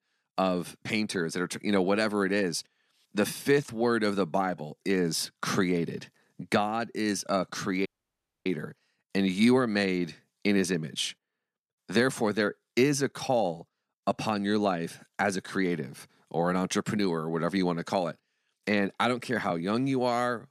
of painters. That are you know whatever it is. The fifth word of the Bible is created. God is a creator and you are made in his image. therefore, there is a call upon your life as a creative or an entrepreneur or whatever you want to call it. and i don't care how young you are